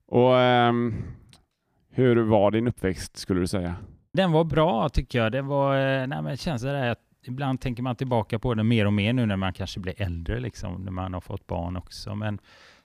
Och eh, hur var din uppväxt skulle du säga? Den var bra tycker jag. Det var, nej, men känns sådär att Ibland tänker man tillbaka på det mer och mer nu när man kanske blir äldre, liksom, när man har fått barn också. Men